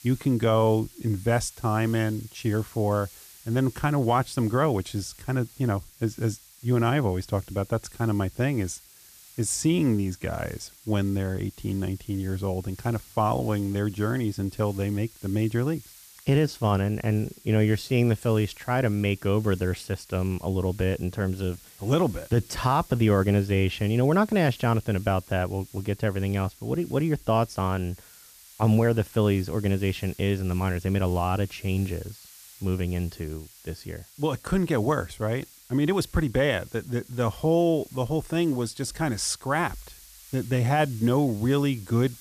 you can go invest time in cheer for, and then kind of watch them grow, which is kind of, you know, as, as you and I have always talked about, that's kind of my thing is, is seeing these guys when they're 18, 19 years old and kind of following their journeys until they make the major leagues. It is fun and, and you know, you're seeing the Phillies try to make over their system a little bit in terms of A little bit. The top of the organization. You know, we're not gonna ask Jonathan about that. We'll we'll get to everything else. But what are, what are your thoughts on on where the Phillies organization is in the minors? They made a lot of changes moving into this year. Well, it couldn't get worse, right? I mean it was pretty bad. The the, the whole the whole thing was just kind of scrapped. They had no really good